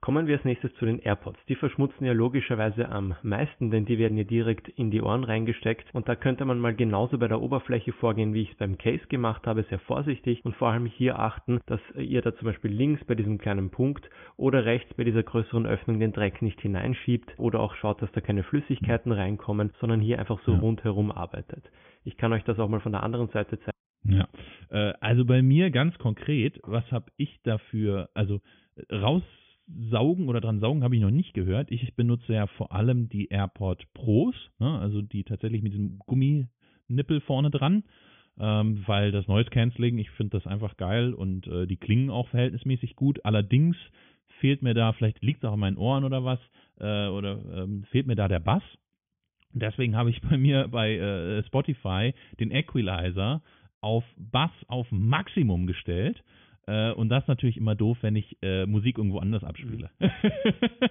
Kommen wir als nächstes zu den AirPods. Die verschmutzen ja logischerweise am meisten, denn die werden ja direkt in die Ohren reingesteckt und da könnte man mal genauso bei der Oberfläche vorgehen, wie ich es beim Case gemacht habe, sehr vorsichtig und vor allem hier achten, dass ihr da zum Beispiel links bei diesem kleinen Punkt oder rechts bei dieser größeren Öffnung den Dreck nicht hineinschiebt oder auch schaut, dass da keine Flüssigkeiten reinkommen, sondern hier einfach so ja. rundherum arbeitet. Ich kann euch das auch mal von der anderen Seite zeigen. Ja, also bei mir ganz konkret, was habe ich dafür, also raussaugen oder dran saugen habe ich noch nicht gehört. Ich benutze ja vor allem die AirPod Pro's, also die tatsächlich mit diesem gummi vorne dran, weil das Noise Cancelling, ich finde das einfach geil und die klingen auch verhältnismäßig gut. Allerdings fehlt mir da, vielleicht liegt es auch an meinen Ohren oder was, oder fehlt mir da der Bass. Deswegen habe ich bei mir bei Spotify den Equalizer. Auf Bass auf Maximum gestellt. Und das ist natürlich immer doof, wenn ich Musik irgendwo anders abspiele.